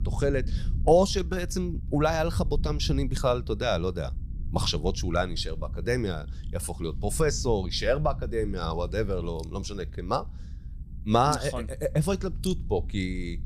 או שבעצם אולי היה לך באותם שנים בכלל, אתה יודע, לא יודע, מחשבות שאולי אני אשאר באקדמיה, יהפוך להיות פרופסור, יישאר באקדמיה, וואטאבר, לא, לא משנה כמה. מה, נכון. א- א- א- איפה ההתלבטות פה? כי...